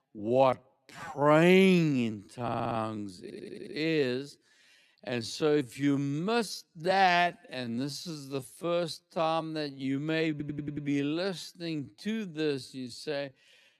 what praying in tongues is. And so if you missed that, and this is the first time that you may be listening to this, you say,